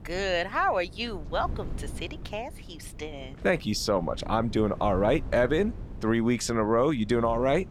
good. How are you? Welcome to City CityCast Houston. Thank you so much. I'm doing all right. Evan, three weeks in a row, you doing all right?